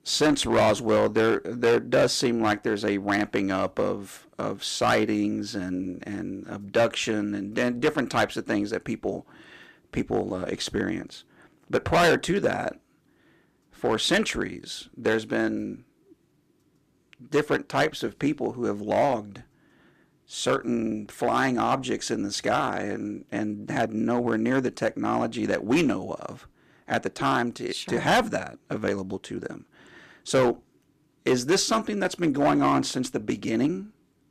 since Roswell, there there does seem like there's a ramping up of of sightings and and abduction and, and different types of things that people people uh, experience. But prior to that, for centuries, there's been different types of people who have logged certain flying objects in the sky and, and had nowhere near the technology that we know of at the time to, sure. to have that available to them. so is this something that's been going on since the beginning